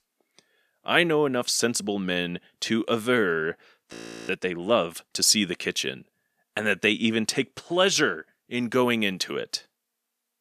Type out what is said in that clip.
I know enough sensible men to aver that they love to see the kitchen, and that they even take pleasure. In going into it.